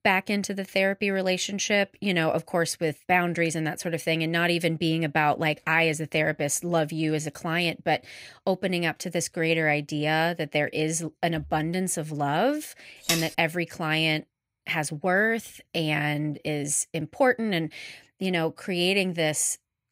back into the therapy relationship, you know, of course, with boundaries and that sort of thing, and not even being about like I, as a therapist, love you as a client, but opening up to this greater idea that there is an abundance of love and that every client has worth and is important, and, you know, creating this